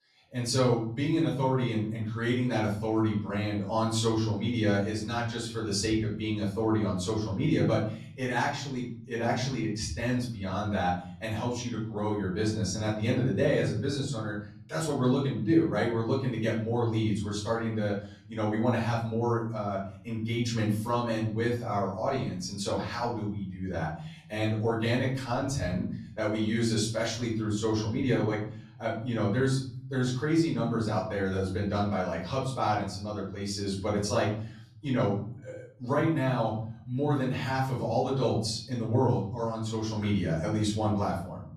And so, being an authority and, and creating that authority brand on social media is not just for the sake of being authority on social media, but it actually it actually extends beyond that and helps you to grow your business. And at the end of the day, as a business owner, that's what we're looking to do, right? We're looking to get more leads. We're starting to, you know, we want to have more uh, engagement from and with our audience. And so, how do we do that? And organic content that we use, especially through social media, like uh, you know, there's there's crazy numbers out there that has been done by like hubspot and some other places but it's like you know right now more than half of all adults in the world are on social media at least one platform